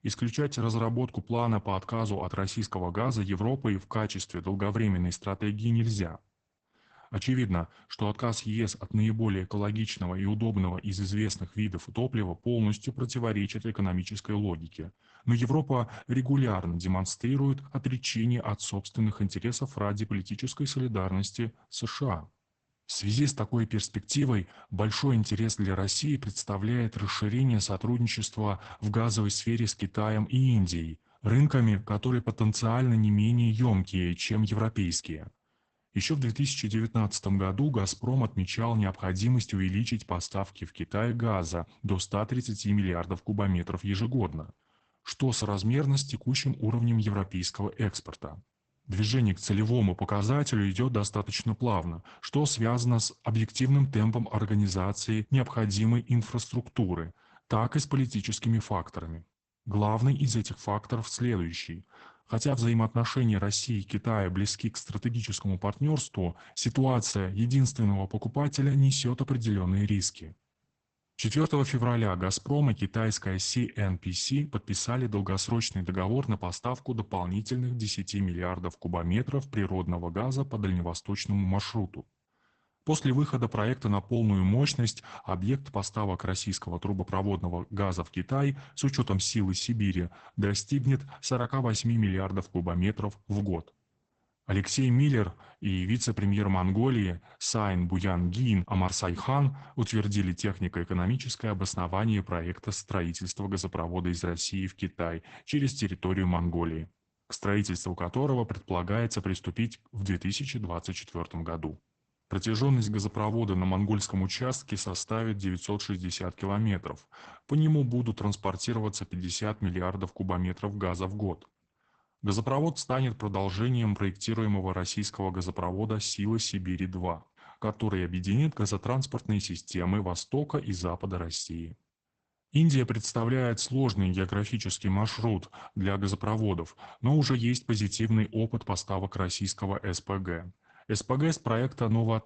исключать разработку плана по отказу от российского газа Европой в качестве долговременной стратегии нельзя. Очевидно, что отказ ЕС от наиболее экологичного и удобного из известных видов топлива полностью противоречит экономической логике. Но Европа регулярно демонстрирует отречение от собственных интересов ради политической солидарности США. В связи с такой перспективой большой интерес для России представляет расширение сотрудничества в газовой сфере с Китаем и Индией, рынками, которые потенциально не менее емкие, чем европейские. Еще в 2019 году «Газпром» отмечал необходимость увеличить поставки в Китай газа до 130 миллиардов кубометров ежегодно, что соразмерно с текущим уровнем европейского экспорта. Движение к целевому показателю идет достаточно плавно, что связано с объективным темпом организации необходимой инфраструктуры, так и с политическими факторами. Главный из этих факторов следующий. Хотя взаимоотношения России и Китая близки к стратегическому партнерству, ситуация единственного покупателя несет определенные риски. 4 февраля «Газпром» и китайская CNPC подписали долгосрочный договор на поставку дополнительных 10 миллиардов кубометров природного газа по дальневосточному маршруту. После выхода проекта на полную мощность объект поставок российского трубопроводного газа в Китай с учетом силы Сибири достигнет 48 миллиардов кубометров в год. Алексей Миллер и вице-премьер Монголии Сайн Буянгин Амарсайхан утвердили технико-экономическое обоснование проекта строительства газопровода из России в Китай через территорию Монголии, к строительству которого предполагается приступить в 2024 году. Протяженность газопровода на монгольском участке составит 960 километров. По нему будут транспортироваться 50 миллиардов кубометров газа в год. Газопровод станет продолжением проектируемого российского газопровода «Сила Сибири-2», который объединит газотранспортные системы Востока и Запада России. Индия представляет сложный географический маршрут для газопроводов, но уже есть позитивный опыт поставок российского СПГ. СПГ с проекта